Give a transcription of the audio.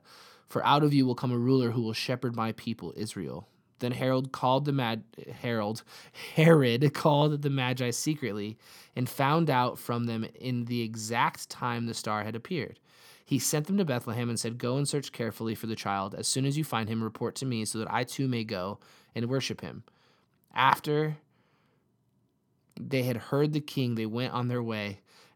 for out of you will come a ruler who will shepherd my people Israel then Herod called the, Mag- Herod, Herod, called the magi secretly and found out from them in the exact time the star had appeared he sent them to Bethlehem and said, Go and search carefully for the child. As soon as you find him, report to me so that I too may go and worship him. After they had heard the king, they went on their way,